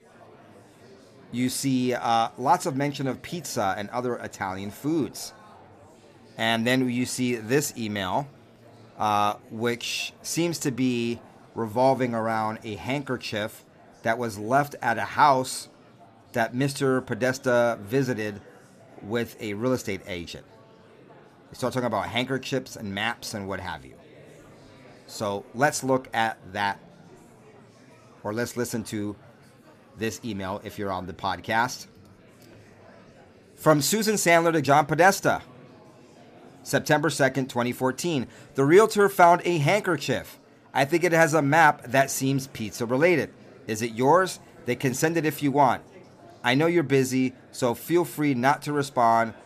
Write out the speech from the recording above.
you see uh, lots of mention of pizza and other Italian foods. And then you see this email, uh, which seems to be revolving around a handkerchief that was left at a house that Mr. Podesta visited with a real estate agent. They start talking about handkerchiefs and maps and what have you. So let's look at that. Or let's listen to this email if you're on the podcast. From Susan Sandler to John Podesta, September 2nd, 2014. The realtor found a handkerchief. I think it has a map that seems pizza related. Is it yours? They can send it if you want. I know you're busy, so feel free not to respond